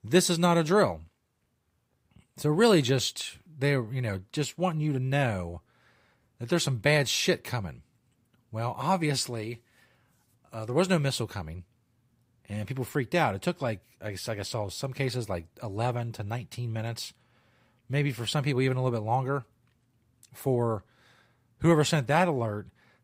this is not a drill. so really just they're, you know, just wanting you to know that there's some bad shit coming. well, obviously, uh, there was no missile coming. and people freaked out. it took like, i guess, like i saw some cases like 11 to 19 minutes. maybe for some people, even a little bit longer. for whoever sent that alert